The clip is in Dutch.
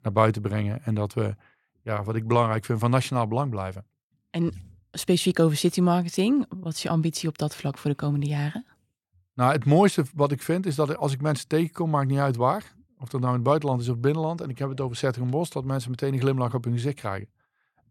naar buiten brengen en dat we, ja, wat ik belangrijk vind, van nationaal belang blijven? En specifiek over city marketing, wat is je ambitie op dat vlak voor de komende jaren? Nou, Het mooiste wat ik vind is dat als ik mensen tegenkom, maakt niet uit waar, of dat nou in het buitenland is of binnenland, en ik heb het over bos, dat mensen meteen een glimlach op hun gezicht krijgen.